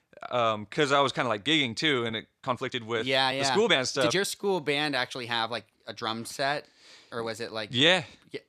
um, Because I was kind of like gigging too, and it conflicted with yeah, yeah. the school band stuff. Did your school band actually have like a drum set, or was it like yeah, yeah